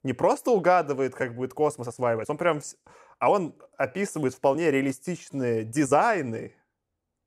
не просто угадывает, как будет космос осваиваться, он прям, а он описывает вполне реалистичные дизайны,